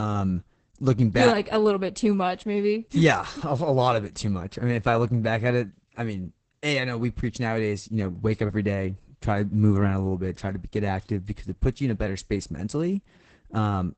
looking back, yeah, like a little bit too much, maybe. Yeah, a, a lot of it too much. I mean, if I looking back at it, I mean, a I know we preach nowadays, you know, wake up every day, try to move around a little bit, try to be, get active because it puts you in a better space mentally. Um,